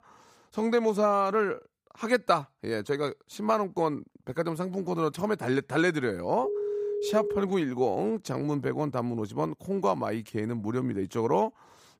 성대모사를 하겠다. 예, 저희가 10만 원권 백화점 상품권으로 처음에 달래 드려요. 샵8910 장문 100원 단문 50원 콩과 마이케는 이 무료입니다. 이쪽으로